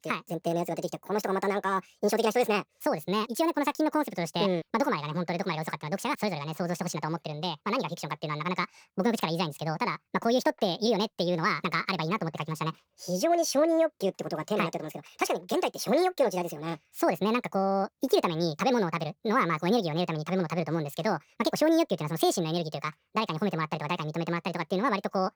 ていう前提のやつが出てきて、はい、この人がまたなんか印象的な人ですね。そうですね一応ねこの作品のコンセプトとして、うんまあ、どこまでがね本当でどこまでが嘘かっていうのは読者がそれぞれがね想像してほしいなとは思ってるんで、まあ、何がフィクションかっていうのはなかなか僕の口から言いづらいんですけどただ、まあ、こういう人っているよねっていうのはなんかあればいいなと思って書きましたね。非常に承認欲求ってことがテーマになってると思うんですけど、はい、確かに現代って承認欲求の時代ですよね。そううですねなんかこう生きるために食べ物を食べるのは、まあ、こうエネルギーを練るために食べ物を食べると思うんですけど、まあ、結構承認欲求っていうのは、その精神のエネルギーというか、誰かに褒めてもらったりとか、誰かに認めてもらったりとかっていうのは、割とこう